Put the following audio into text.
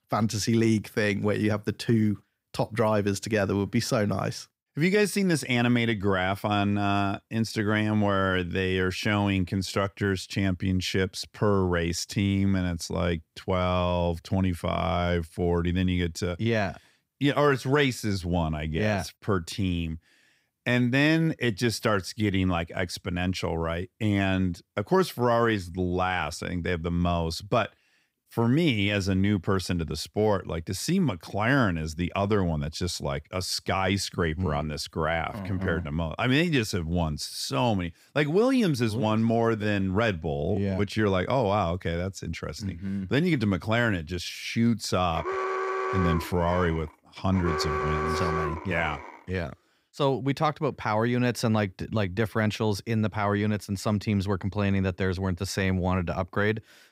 fantasy league thing where you have the two top drivers together would be so nice. Have You guys seen this animated graph on uh Instagram where they are showing constructors' championships per race team and it's like 12, 25, 40. Then you get to, yeah, yeah, or it's races one, I guess, yeah. per team, and then it just starts getting like exponential, right? And of course, Ferrari's last, I think they have the most, but. For me, as a new person to the sport, like to see McLaren as the other one that's just like a skyscraper yeah. on this graph oh, compared oh. to most. I mean, they just have won so many. Like, Williams has Williams. won more than Red Bull, yeah. which you're like, oh, wow, okay, that's interesting. Mm-hmm. Then you get to McLaren, it just shoots up, and then Ferrari with hundreds of wins. So many. Yeah. Yeah. So we talked about power units and like like differentials in the power units, and some teams were complaining that theirs weren't the same. Wanted to upgrade,